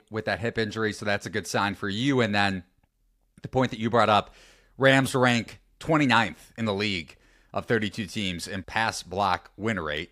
with that hip injury. So that's a good sign for you. And then the point that you brought up Rams rank 29th in the league of 32 teams in pass block win